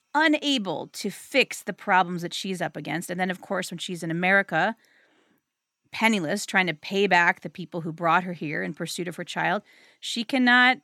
unable to fix the problems that she's up against and then of course when she's in america penniless trying to pay back the people who brought her here in pursuit of her child she cannot